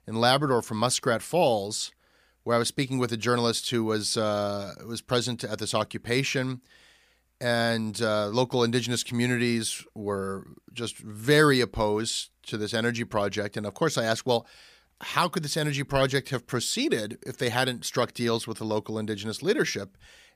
in Labrador from Muskrat Falls, where I was speaking with a journalist who was uh, was present at this occupation, and uh, local indigenous communities were just very opposed to this energy project. And of course, I asked, well. How could this energy project have proceeded if they hadn't struck deals with the local indigenous leadership?